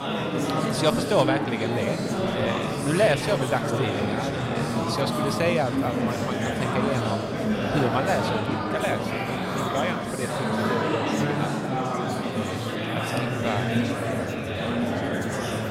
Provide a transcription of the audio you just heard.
Så jag förstår verkligen det. Nu läser jag väl dagstidningar så jag skulle säga att, att man, man kan tänka igenom hur man läser och vilka läser. Min, min variant på det tipset är väl egentligen att, att skippa